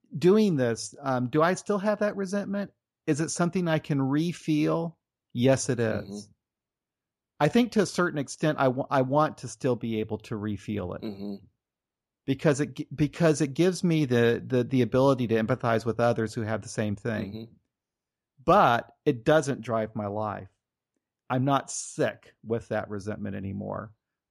Doing this, um, do I still have that resentment? Is it something I can refeel? Yes it is. Mm-hmm. I think to a certain extent I, w- I want to still be able to refeel it. Mm-hmm. Because it because it gives me the the the ability to empathize with others who have the same thing. Mm-hmm. But it doesn't drive my life. I'm not sick with that resentment anymore.